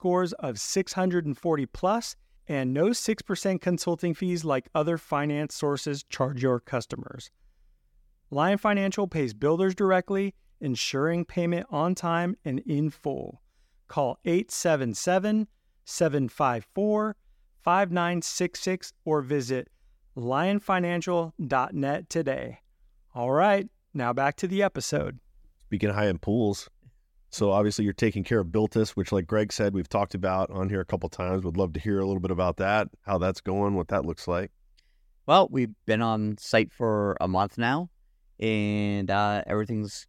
of 640, plus, and no 6% consulting fees like other finance sources charge your customers. Lion Financial pays builders directly, ensuring payment on time and in full. Call 877 754 5966 or visit lionfinancial.net today. All right, now back to the episode. Speaking of high end pools. So, obviously, you're taking care of Biltus, which, like Greg said, we've talked about on here a couple of times. Would love to hear a little bit about that, how that's going, what that looks like. Well, we've been on site for a month now, and uh, everything's